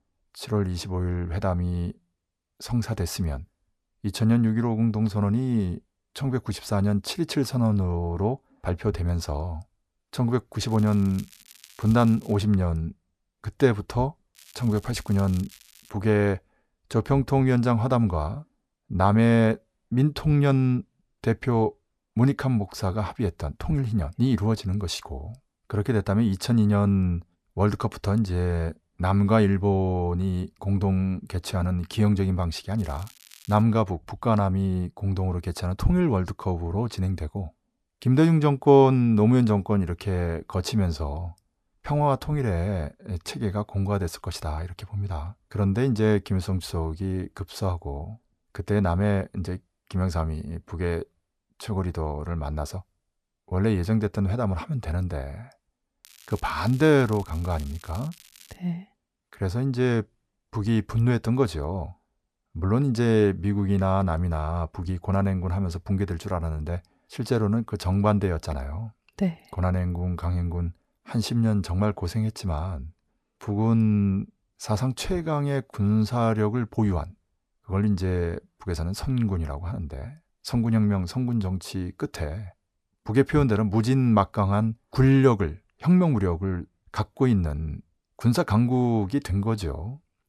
7월 25일 회담이 성사됐으면 2000년 6.15 공동선언이 1994년 727 선언으로 발표되면서, 1995년 분단 50년, 그때부터 1989년 북의 저평통위원장 화담과 남의 민통년 대표 문익환 목사가 합의했던 통일희년이 이루어지는 것이고, 그렇게 됐다면 2002년 월드컵부터 이제 남과 일본이 공동 개최하는 기형적인 방식이 아니라, 남과 북, 북과 남이 공동으로 개최하는 통일 월드컵으로 진행되고 김대중 정권, 노무현 정권 이렇게 거치면서 평화와 통일의 체계가 공고화됐을 것이다 이렇게 봅니다. 그런데 이제 김일성 주석이 급소하고 그때 남의 이제 김영삼이 북의 최고 리더를 만나서 원래 예정됐던 회담을 하면 되는데 그 반대로 간거 아닙니까? 네. 그래서 이제 북이 분노했던 거죠. 물론 이제 미국이나 남이나 북이 고난행군 하면서 붕괴될 줄 알았는데 실제로는 그 정반대였잖아요. 네, 고난행군, 강행군 한 10년 정말 고생했지만 북은 사상 최강의 군사력을 보유한 그걸 이제 북에서는 선군이라고 하는데 선군혁명, 선군정치 끝에 북의 표현대로 무진 막강한 군력을, 혁명무력을 갖고 있는 군사강국이 된 거죠.